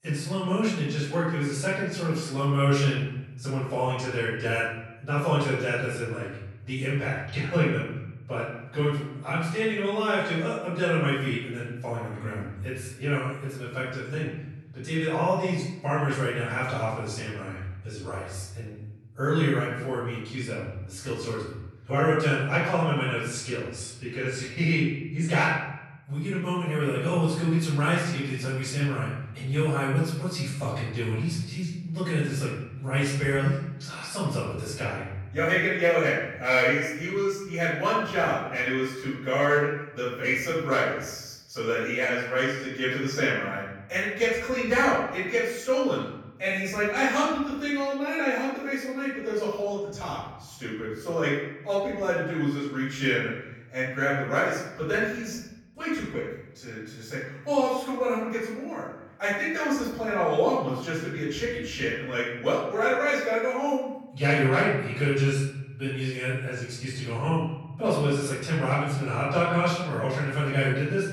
in slow motion, it just worked. It was a second sort of slow motion, someone falling to their death, not falling to the death as in like the impact killing them, but going from I'm standing, I'm alive to oh, I'm dead on my feet and then falling on the ground. Mm. It's, you know, it's an effective thing. But David, all these farmers right now have to offer the samurai is rice. And earlier, right before me, Kuzo, the skilled swordsman who I wrote down, I call him in my notes skills because he, he's got it we get a moment here where they're like oh let's go get some rice to give to these hungry samurai and Yohai, what's what's he fucking doing he's he's looking at this like rice barrel he uh, sums up with this guy Yohei gonna Yohei uh, he was he had one job and it was to guard the vase of rice so that he has rice to give to the samurai and it gets cleaned out it gets stolen and he's like I hugged the thing all night I hugged the vase all night but there's a hole at the top stupid so like all people had to do was just reach in and grab the rice but then he's Way too quick to, to just say. Well, I'll just go run home and get some more. I think that was his plan all along: was just to be a chicken shit and like, well, we're out of rice, gotta go home. Yeah, you're right. He could have just been using it as an excuse to go home. But also, was this like Tim Robinson in a hot dog costume? we all trying to find the guy who did this.